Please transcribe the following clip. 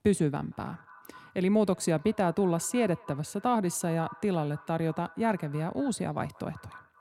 pysyvämpää. Eli muutoksia pitää tulla siedettävässä tahdissa ja tilalle tarjota järkeviä uusia vaihtoehtoja.